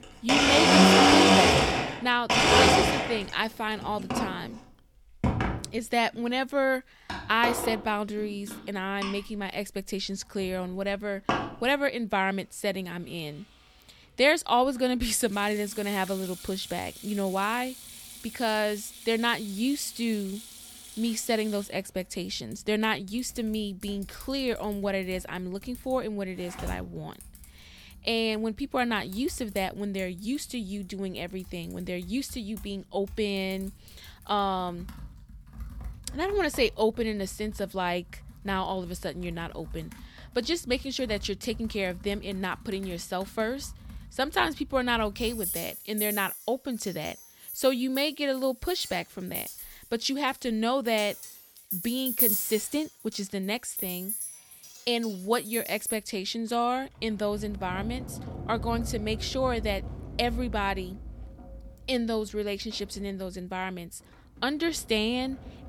you may get some pushback. Now, this is the thing I find all the time is that whenever I set boundaries and I'm making my expectations clear on whatever, whatever environment setting I'm in, there's always gonna be somebody that's gonna have a little pushback. You know why? because they're not used to me setting those expectations. They're not used to me being clear on what it is I'm looking for and what it is that I want. And when people are not used to that when they're used to you doing everything, when they're used to you being open um and I don't want to say open in the sense of like now all of a sudden you're not open, but just making sure that you're taking care of them and not putting yourself first. Sometimes people are not okay with that and they're not open to that. So, you may get a little pushback from that, but you have to know that being consistent, which is the next thing, and what your expectations are in those environments, are going to make sure that everybody in those relationships and in those environments understand